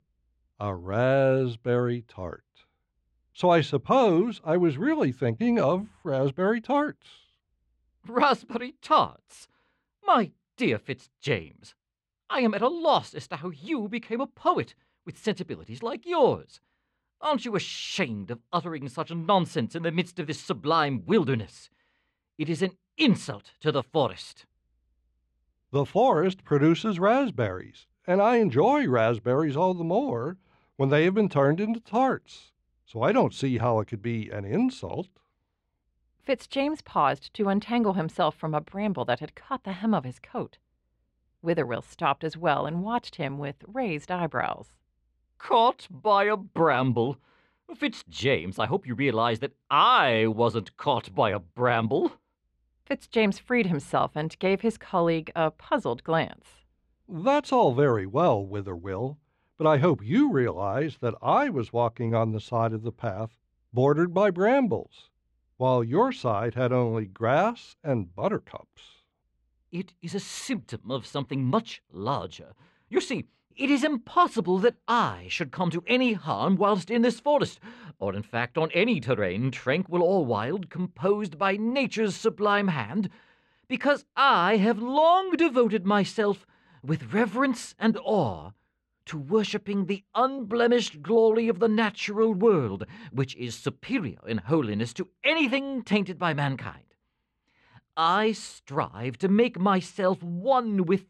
a raspberry tart. so i suppose i was really thinking of raspberry tarts raspberry tarts my dear fitzjames i am at a loss as to how you became a poet with sensibilities like yours aren't you ashamed of uttering such nonsense in the midst of this sublime wilderness it is an. Insult to the forest. The forest produces raspberries, and I enjoy raspberries all the more when they have been turned into tarts. So I don't see how it could be an insult. FitzJames paused to untangle himself from a bramble that had caught the hem of his coat. Witherwill stopped as well and watched him with raised eyebrows. Caught by a bramble. FitzJames, I hope you realize that I wasn't caught by a bramble fitzjames freed himself and gave his colleague a puzzled glance. that's all very well witherwill but i hope you realize that i was walking on the side of the path bordered by brambles while your side had only grass and buttercups. it is a symptom of something much larger. You see, it is impossible that I should come to any harm whilst in this forest, or, in fact, on any terrain, tranquil or wild, composed by Nature's sublime hand, because I have long devoted myself, with reverence and awe, to worshipping the unblemished glory of the natural world, which is superior in holiness to anything tainted by mankind. I strive to make myself one with